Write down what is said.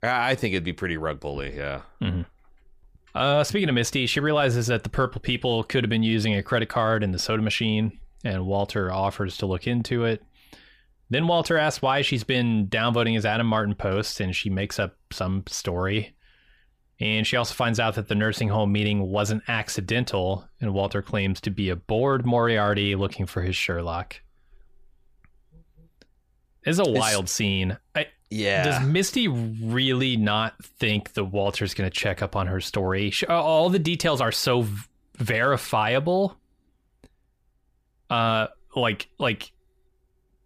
I think it'd be pretty rug pull y. Yeah. Mm-hmm. Uh, speaking of Misty, she realizes that the Purple People could have been using a credit card in the soda machine, and Walter offers to look into it. Then Walter asks why she's been downvoting his Adam Martin post, and she makes up some story. And she also finds out that the nursing home meeting wasn't accidental, and Walter claims to be aboard Moriarty looking for his Sherlock. It's a it's, wild scene. Yeah, does Misty really not think that Walter's going to check up on her story? All the details are so verifiable. Uh, like, like